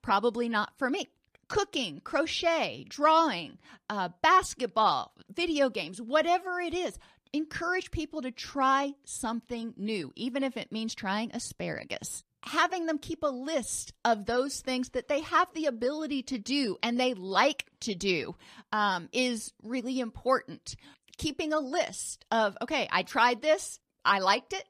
probably not for me. Cooking, crochet, drawing, uh, basketball, video games, whatever it is, encourage people to try something new, even if it means trying asparagus. Having them keep a list of those things that they have the ability to do and they like to do um, is really important. Keeping a list of, okay, I tried this, I liked it.